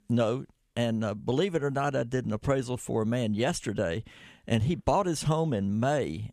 n- note and uh, believe it or not I did an appraisal for a man yesterday and he bought his home in May